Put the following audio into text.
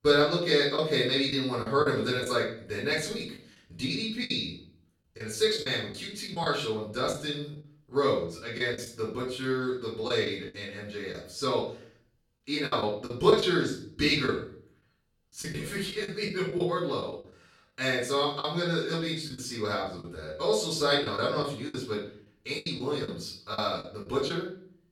but I look at, okay, maybe he didn't want to hurt him, but then it's like, then next week, DDP in a six-man with QT Marshall and Dustin Rhodes against the Butcher, the Blade, and MJF. So... You know the butcher's bigger, significantly the Wardlow, and so I'm, I'm gonna. It'll be interesting to see what happens with that. Also, side note: I don't know if you knew this, but Andy Williams, uh, the butcher,